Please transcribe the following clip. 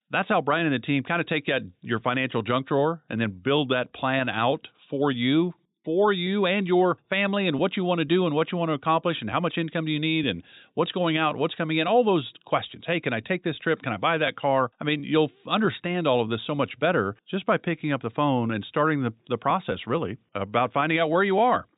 that's how brian and the team kind of take that your financial junk drawer and then build that plan out for you for you and your family and what you want to do and what you want to accomplish and how much income do you need and what's going out, what's coming in, all those questions. Hey, can I take this trip? Can I buy that car? I mean, you'll understand all of this so much better just by picking up the phone and starting the the process, really, about finding out where you are.